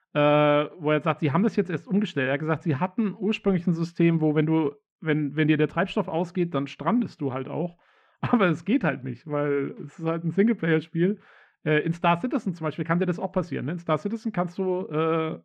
äh, wo er sagt, sie haben das jetzt erst umgestellt. Er hat gesagt, sie hatten ursprünglich ein System, wo, wenn du, wenn, wenn dir der Treibstoff ausgeht, dann strandest du halt auch. Aber es geht halt nicht, weil es ist halt ein Singleplayer-Spiel. In Star Citizen zum Beispiel kann dir das auch passieren. In Star Citizen kannst du, äh,